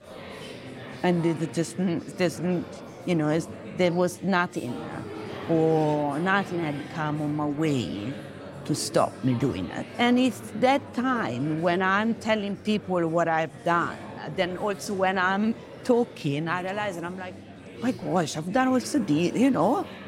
And it just doesn't, you know, it's, there was nothing there or nothing had come on my way. To stop me doing it. And it's that time when I'm telling people what I've done, then also when I'm talking, I realize and I'm like, my gosh, I've done all this, you know,